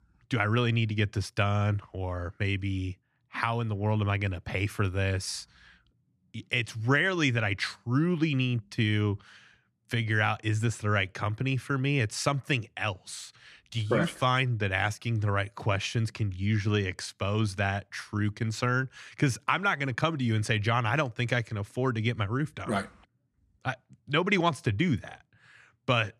do I really need to get this done? Or maybe how in the world am I going to pay for this? It's rarely that I truly need to figure out is this the right company for me it's something else do you right. find that asking the right questions can usually expose that true concern cuz i'm not going to come to you and say john i don't think i can afford to get my roof done right I, nobody wants to do that but